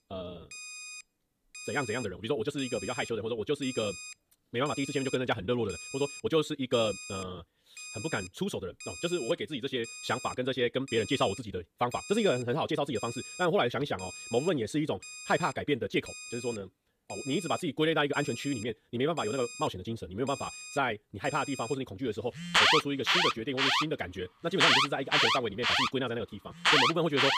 呃怎样怎样的人。比如说，我就是一个比较害羞的，人，或者说我就是一个没办法第一次见面就跟人家很热络的人，或者说我就是一个呃。很不敢出手的人哦，就是我会给自己这些想法跟这些跟别人介绍我自己的方法，这是一个很很好介绍自己的方式。但后来想一想哦，某部分也是一种害怕改变的借口，就是说呢，哦，你一直把自己归类在一个安全区域里面，你没办法有那个冒险的精神，你没有办法在你害怕的地方或是你恐惧的时候，呃，做出一个新的决定或是新的感觉。那基本上你就是在一个安全范围里面把自己归纳在那个地方，所以某部分会觉得说